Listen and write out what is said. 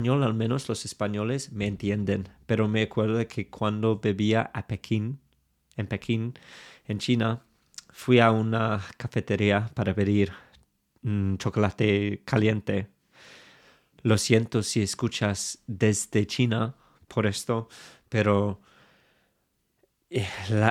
al menos los españoles me entienden. Pero me acuerdo que cuando bebía a Pekín, en Pekín, en China, fui a una cafetería para pedir chocolate caliente. Lo siento si escuchas desde China por esto, pero la,